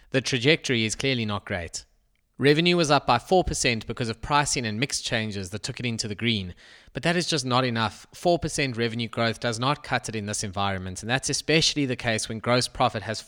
the trajectory is clearly not great. Revenue was up by 4% because of pricing and mixed changes that took it into the green, but that is just not enough. 4% revenue growth does not cut it in this environment, and that's especially the case when gross profit has